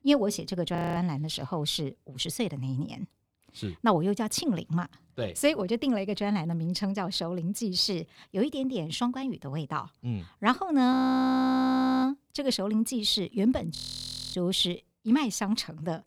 因为我写这个专栏的时候是五十岁的那一年，是那我又叫庆龄嘛，对，所以我就定了一个专栏的名称叫“熟龄记事”，有一点点双关语的味道。嗯，然后呢，这个“熟龄记事”原本就是一脉相承的